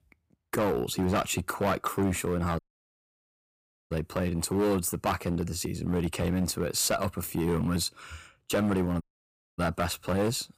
Goals. He was actually quite crucial in how they played, and towards the back end of the season, really came into it, set up a few, and was generally one of their best players.